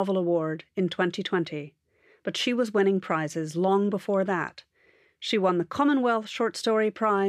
Award in 2020, but she was winning prizes long before that. She won the Commonwealth Short Story